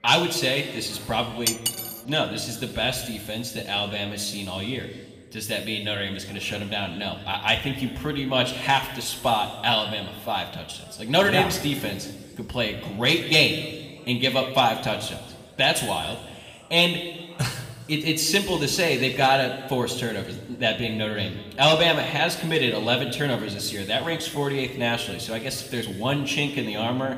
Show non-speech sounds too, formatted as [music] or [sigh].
I would say this is probably. No, this is the best defense that Alabama has seen all year. Does that mean Notre Dame is going to shut them down? No. I, I think you pretty much have to spot Alabama five touchdowns. Like Notre yeah. Dame's defense could play a great game and give up five touchdowns. That's wild. And [laughs] it, it's simple to say they've got to force turnovers, that being Notre Dame. Alabama has committed 11 turnovers this year. That ranks 48th nationally. So I guess if there's one chink in the armor,